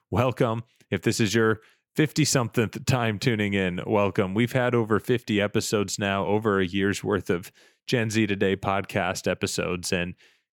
welcome if this is your 50 something time tuning in welcome we've had over 50 episodes now over a year's worth of Gen Z today podcast episodes and